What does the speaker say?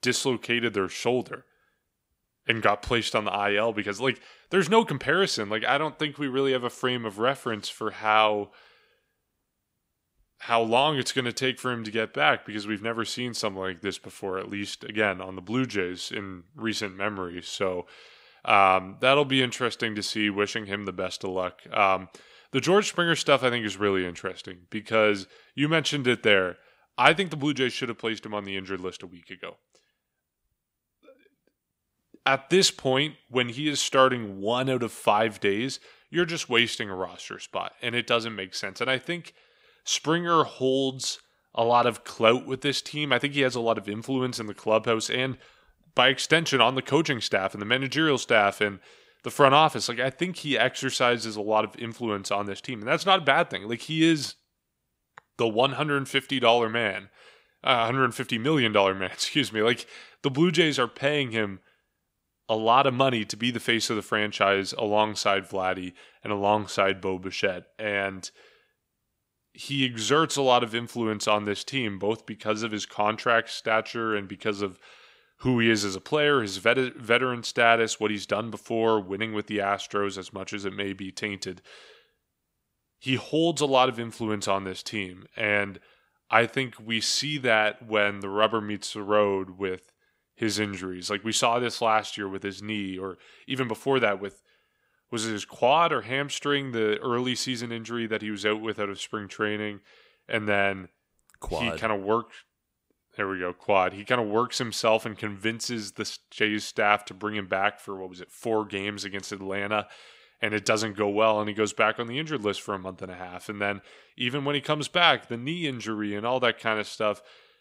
dislocated their shoulder and got placed on the IL because like there's no comparison. Like I don't think we really have a frame of reference for how how long it's going to take for him to get back because we've never seen something like this before at least again on the Blue Jays in recent memory. So um that'll be interesting to see wishing him the best of luck. Um the George Springer stuff I think is really interesting because you mentioned it there. I think the Blue Jays should have placed him on the injured list a week ago. At this point, when he is starting one out of five days, you're just wasting a roster spot. And it doesn't make sense. And I think Springer holds a lot of clout with this team. I think he has a lot of influence in the clubhouse and by extension on the coaching staff and the managerial staff and the front office. Like I think he exercises a lot of influence on this team and that's not a bad thing. Like he is the $150 man, uh, $150 million man, excuse me. Like the Blue Jays are paying him a lot of money to be the face of the franchise alongside Vladdy and alongside Bo Bichette and he exerts a lot of influence on this team both because of his contract stature and because of who he is as a player his vet- veteran status what he's done before winning with the astros as much as it may be tainted he holds a lot of influence on this team and i think we see that when the rubber meets the road with his injuries like we saw this last year with his knee or even before that with was it his quad or hamstring the early season injury that he was out with out of spring training and then quad. he kind of worked there we go quad he kind of works himself and convinces the jays staff to bring him back for what was it four games against atlanta and it doesn't go well and he goes back on the injured list for a month and a half and then even when he comes back the knee injury and all that kind of stuff